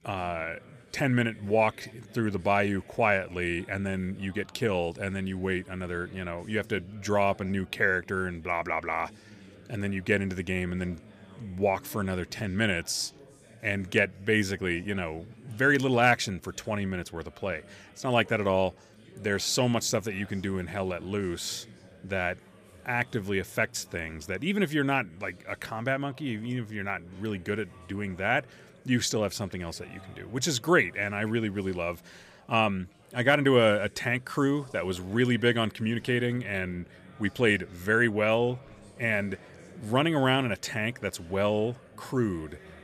ten minute walk through the bayou quietly and then you get killed and then you wait another, you know, you have to draw up a new character and blah, blah, blah. And then you get into the game and then walk for another ten minutes and get basically, you know, very little action for twenty minutes worth of play. It's not like that at all there's so much stuff that you can do in hell let loose that actively affects things that even if you're not like a combat monkey even if you're not really good at doing that you still have something else that you can do which is great and i really really love um, i got into a, a tank crew that was really big on communicating and we played very well and running around in a tank that's well crewed